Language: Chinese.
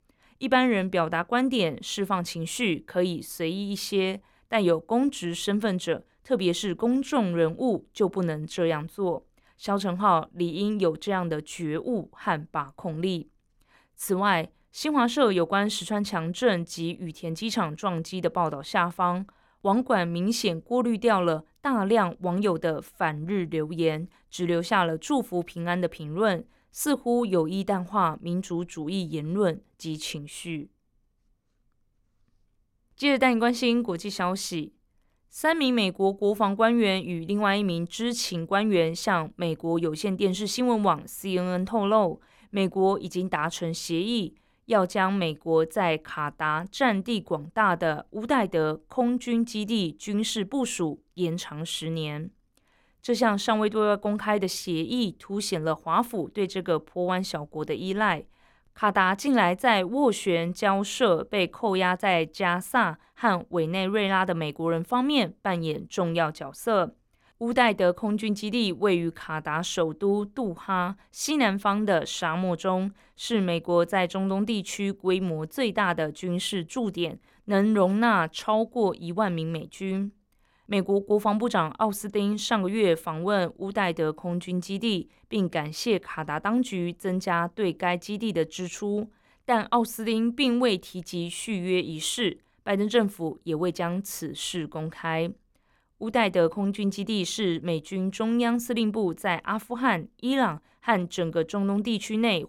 。一般人表达观点、释放情绪可以随意一些，但有公职身份者，特别是公众人物，就不能这样做。肖成浩理应有这样的觉悟和把控力。此外，新华社有关石川强镇及羽田机场撞击的报道下方，网管明显过滤掉了大量网友的反日留言，只留下了祝福平安的评论，似乎有意淡化民族主义言论及情绪。接着带你关心国际消息：三名美国国防官员与另外一名知情官员向美国有线电视新闻网 CNN 透露，美国已经达成协议。要将美国在卡达占地广大的乌代德空军基地军事部署延长十年。这项尚未对外公开的协议凸显了华府对这个坡湾小国的依赖。卡达近来在斡旋交涉被扣押在加萨和委内瑞拉的美国人方面扮演重要角色。乌代德空军基地位于卡达首都杜哈西南方的沙漠中，是美国在中东地区规模最大的军事驻点，能容纳超过一万名美军。美国国防部长奥斯丁上个月访问乌代德空军基地，并感谢卡达当局增加对该基地的支出，但奥斯丁并未提及续约一事，拜登政府也未将此事公开。乌代德空军基地是美军中央司令部在阿富汗、伊朗和整个中东地区内